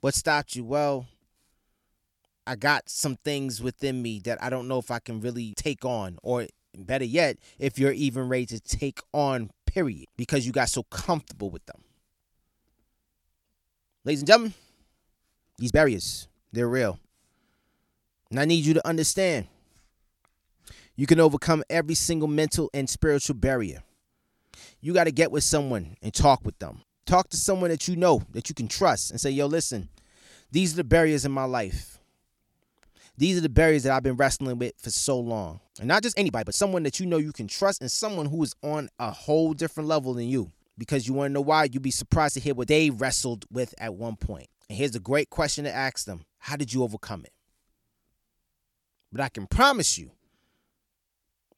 but stopped you? Well, I got some things within me that I don't know if I can really take on, or better yet, if you're even ready to take on, period, because you got so comfortable with them. Ladies and gentlemen, these barriers, they're real. And I need you to understand you can overcome every single mental and spiritual barrier. You got to get with someone and talk with them. Talk to someone that you know that you can trust and say, yo, listen, these are the barriers in my life. These are the barriers that I've been wrestling with for so long. And not just anybody, but someone that you know you can trust and someone who is on a whole different level than you. Because you want to know why? You'd be surprised to hear what they wrestled with at one point. And here's a great question to ask them. How did you overcome it? But I can promise you,